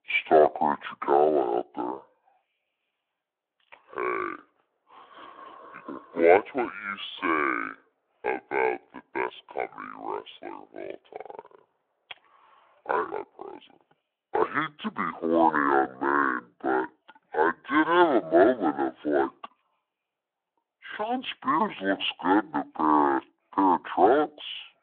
stalker Ichikawa out there hey watch what you say about the best comedy wrestler of all time hey, I my present I hate to be horny on Maine but I did have a moment of like Sean Spears looks good in a pair of pair of trucks,